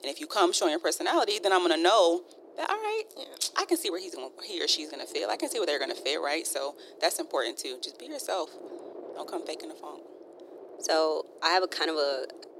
And if you come showing your personality, then I'm going to know that. All right, yeah, I can see where he's going. He or she's going to fit. I can see where they're going to fit. Right. So that's important too. Just be yourself. Don't come faking the funk. So I have a kind of a